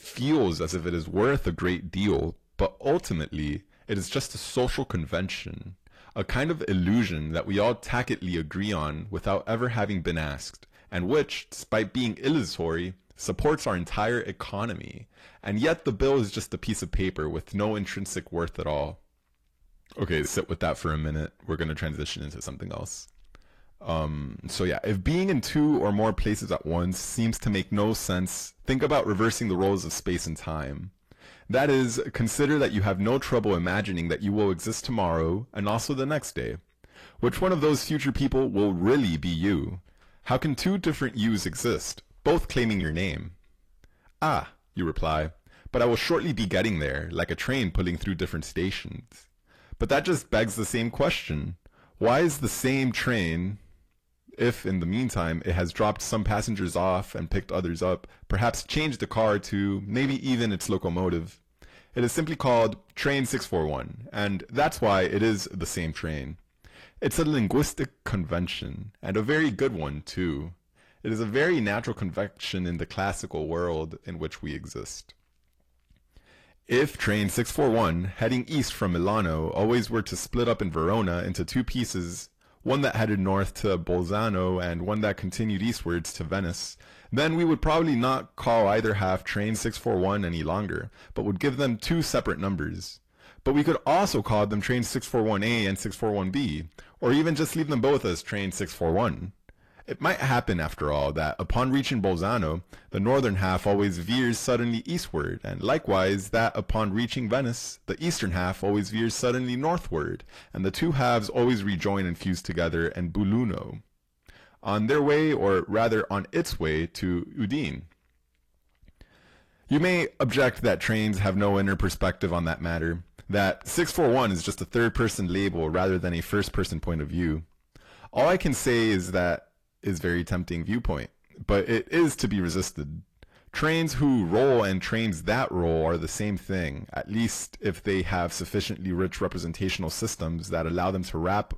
feels as if it is worth a great deal, but ultimately, it is just a social convention, a kind of illusion that we all tacitly agree on without ever having been asked, and which, despite being illusory, Supports our entire economy, and yet the bill is just a piece of paper with no intrinsic worth at all. Okay, sit with that for a minute. We're going to transition into something else. Um, so, yeah, if being in two or more places at once seems to make no sense, think about reversing the roles of space and time. That is, consider that you have no trouble imagining that you will exist tomorrow and also the next day. Which one of those future people will really be you? How can two different yous exist? Both claiming your name. Ah, you reply, but I will shortly be getting there, like a train pulling through different stations. But that just begs the same question. Why is the same train, if in the meantime it has dropped some passengers off and picked others up, perhaps changed the car to maybe even its locomotive? It is simply called Train 641, and that's why it is the same train. It's a linguistic convention, and a very good one, too. It is a very natural convection in the classical world in which we exist. If train 641, heading east from Milano, always were to split up in Verona into two pieces, one that headed north to Bolzano and one that continued eastwards to Venice, then we would probably not call either half train 641 any longer, but would give them two separate numbers. But we could also call them train 641A and 641B, or even just leave them both as train 641 it might happen after all that upon reaching bolzano the northern half always veers suddenly eastward and likewise that upon reaching venice the eastern half always veers suddenly northward and the two halves always rejoin and fuse together and buluno on their way or rather on its way to udine you may object that trains have no inner perspective on that matter that 641 is just a third person label rather than a first person point of view all i can say is that is very tempting viewpoint but it is to be resisted trains who roll and trains that roll are the same thing at least if they have sufficiently rich representational systems that allow them to wrap